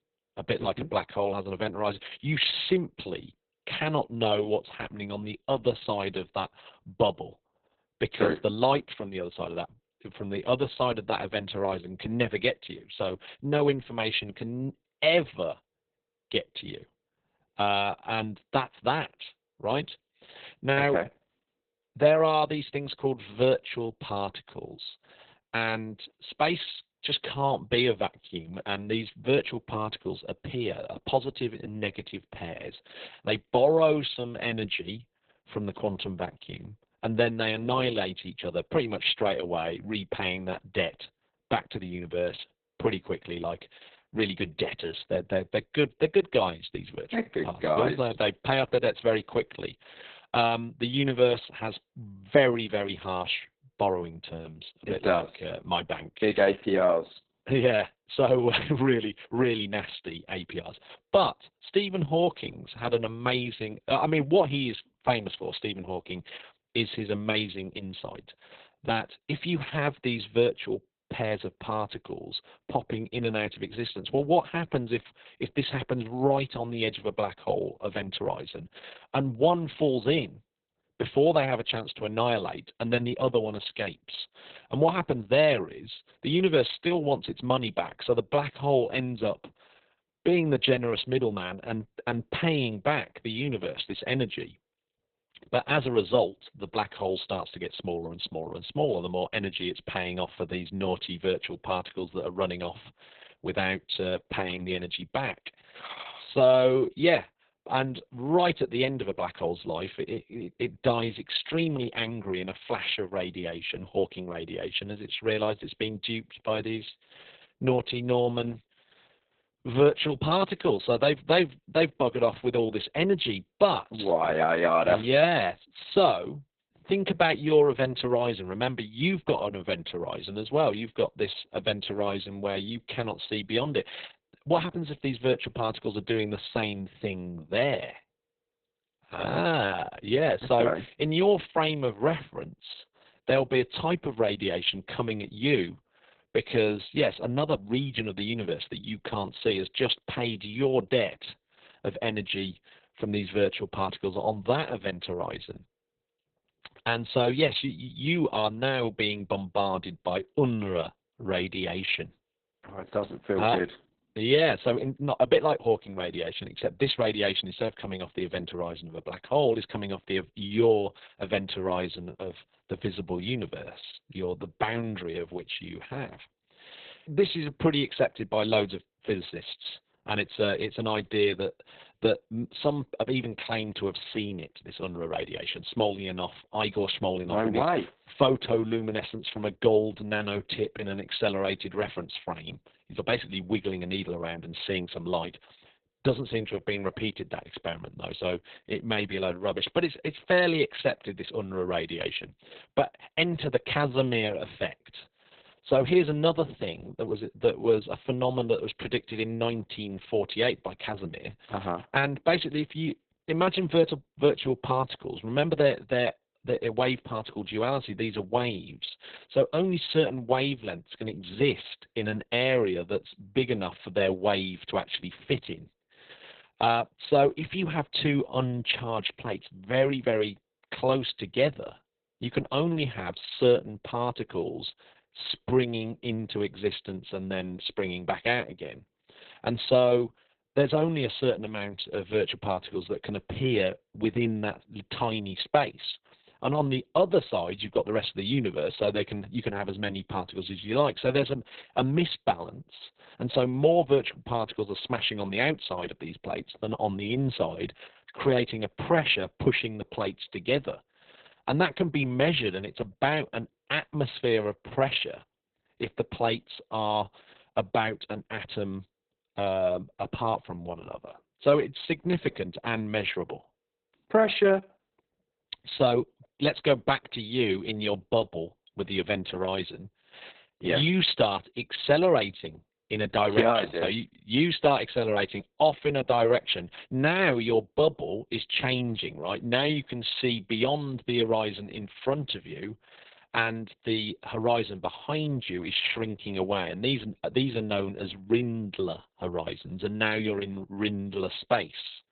a bit mm-hmm. like a black hole has an event horizon. You simply cannot know what's happening on the other side of that bubble because true. the light from the other side of that from the other side of that event horizon can never get to you. So no information can ever get to you uh, and that's that right now okay. there are these things called virtual particles and space just can't be a vacuum and these virtual particles appear a positive and negative pairs they borrow some energy from the quantum vacuum and then they annihilate each other pretty much straight away repaying that debt back to the universe pretty quickly like Really good debtors. They're they're, they're good good guys, these virtual guys. They they pay off their debts very quickly. Um, The universe has very, very harsh borrowing terms. It does. uh, My bank. Big APRs. Yeah. So, uh, really, really nasty APRs. But Stephen Hawking's had an amazing, I mean, what he is famous for, Stephen Hawking, is his amazing insight that if you have these virtual pairs of particles popping in and out of existence. Well what happens if if this happens right on the edge of a black hole event horizon, and one falls in before they have a chance to annihilate and then the other one escapes. And what happens there is the universe still wants its money back. So the black hole ends up being the generous middleman and and paying back the universe, this energy. But as a result, the black hole starts to get smaller and smaller and smaller. The more energy it's paying off for these naughty virtual particles that are running off without uh, paying the energy back. So, yeah. And right at the end of a black hole's life, it, it, it dies extremely angry in a flash of radiation, Hawking radiation, as it's realized it's been duped by these naughty Norman. Virtual particles, so they've they've they've bugged off with all this energy, but why I Yes. Yeah. so think about your event horizon. Remember you've got an event horizon as well. You've got this event horizon where you cannot see beyond it. What happens if these virtual particles are doing the same thing there? Oh. Ah yeah. so okay. in your frame of reference, there'll be a type of radiation coming at you. Because, yes, another region of the universe that you can't see has just paid your debt of energy from these virtual particles on that event horizon. And so, yes, you, you are now being bombarded by UNRWA radiation. Oh, it doesn't feel uh, good. Yeah, so in not a bit like Hawking radiation except this radiation instead of coming off the event horizon of a black hole is coming off the your event horizon of the visible universe, You're the boundary of which you have. This is pretty accepted by loads of physicists. And it's, a, it's an idea that that some have even claimed to have seen it, this UNRWA radiation. Smallly enough, Igor Smolinoff, no photoluminescence from a gold nanotip in an accelerated reference frame. He's basically wiggling a needle around and seeing some light. Doesn't seem to have been repeated, that experiment, though. So it may be a load of rubbish. But it's it's fairly accepted, this UNRWA radiation. But enter the Casimir effect. So here's another thing that was that was a phenomenon that was predicted in 1948 by Casimir. Uh-huh. And basically, if you imagine virtual, virtual particles, remember their they're, they're wave-particle duality, these are waves. So only certain wavelengths can exist in an area that's big enough for their wave to actually fit in. Uh, so if you have two uncharged plates very, very close together, you can only have certain particles springing into existence and then springing back out again. And so there's only a certain amount of virtual particles that can appear within that tiny space. And on the other side you've got the rest of the universe so they can you can have as many particles as you like. So there's a, a misbalance and so more virtual particles are smashing on the outside of these plates than on the inside creating a pressure pushing the plates together. And that can be measured, and it's about an atmosphere of pressure if the plates are about an atom uh, apart from one another. So it's significant and measurable. Pressure. So let's go back to you in your bubble with the event horizon. Yeah. You start accelerating. In a direction. Yeah, so you start accelerating off in a direction. Now your bubble is changing, right? Now you can see beyond the horizon in front of you, and the horizon behind you is shrinking away. And these, these are known as Rindler horizons. And now you're in Rindler space.